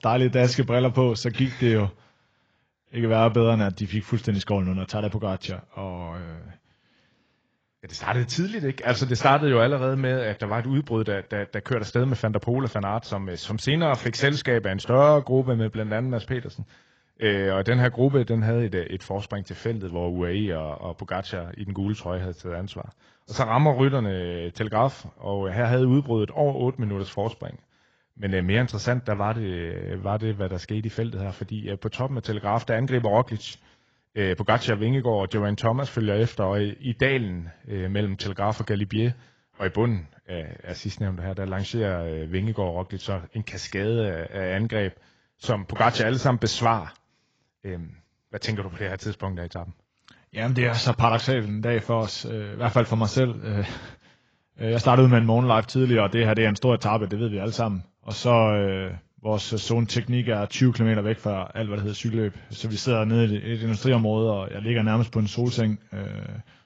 dejlige danske briller på, så gik det jo ikke være bedre, end at de fik fuldstændig skålen under Tata Pogacar. Øh, ja, det startede tidligt, ikke? Altså, det startede jo allerede med, at der var et udbrud, der, der, der kørte afsted med Fanta og Fanart, som, som senere fik selskab af en større gruppe med blandt andet Mads Petersen. Øh, og den her gruppe, den havde et, et forspring til feltet, hvor UAE og, og Pogacar i den gule trøje havde taget ansvar. Og så rammer rytterne Telegraf, og her havde udbruddet over otte minutters forspring. Men uh, mere interessant, der var det, var det, hvad der skete i feltet her, fordi uh, på toppen af Telegraf, der angriber Roglic, på uh, Pogaccia Vingegaard og Joanne Thomas følger efter, og i, i dalen uh, mellem Telegraf og Galibier, og i bunden af, uh, sidste sidstnævnte her, der lancerer øh, uh, så en kaskade af, angreb, som Pogaccia alle sammen besvarer. Uh, hvad tænker du på det her tidspunkt der i etappen? Jamen, det er så paradoxalt en dag for os, uh, i hvert fald for mig selv, uh, uh, Jeg startede med en morgenlive tidligere, og det her det er en stor etape, det ved vi alle sammen. Og så øh, vores zoneteknik er 20 km væk fra alt, hvad der hedder cykelløb. Så vi sidder nede i det, et, industriområde, og jeg ligger nærmest på en solseng